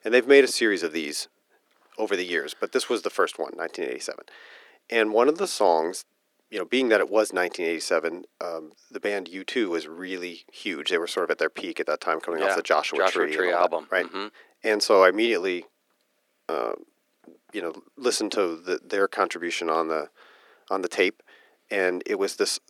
And they've made a series of these over the years, but this was the first one, 1987. And one of the songs, you know, being that it was 1987, um, the band U2 was really huge. They were sort of at their peak at that time, coming yeah. off the Joshua, Joshua Tree, Tree album, that, right? Mm-hmm. And so I immediately, uh, you know, listened to the, their contribution on the on the tape, and it was this